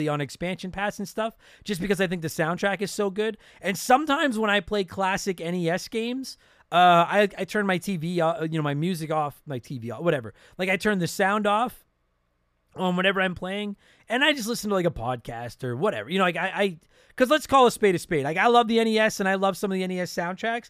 on expansion packs and stuff, just because I think the soundtrack is so good. And sometimes when I play classic NES games, uh, I, I turn my TV off, You know, my music off. My TV off. Whatever. Like I turn the sound off. On whatever I'm playing, and I just listen to like a podcast or whatever. You know, like I, I, cause let's call a spade a spade. Like I love the NES and I love some of the NES soundtracks,